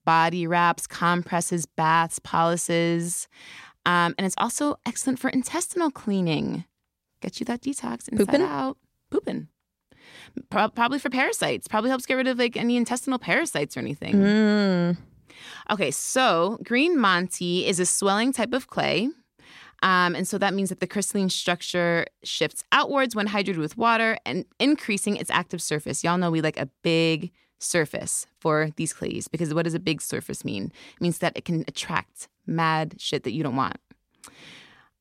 body wraps compresses baths polishes um, and it's also excellent for intestinal cleaning get you that detox and it out pooping Pro- probably for parasites probably helps get rid of like any intestinal parasites or anything mm. okay so green monty is a swelling type of clay um, and so that means that the crystalline structure shifts outwards when hydrated with water and increasing its active surface. Y'all know we like a big surface for these clays because what does a big surface mean? It means that it can attract mad shit that you don't want.